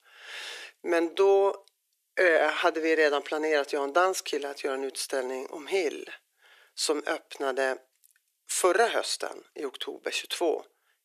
Men då eh, hade vi redan planerat, jag och en dansk kille, att göra en utställning om Hill som öppnade förra hösten, i oktober 22,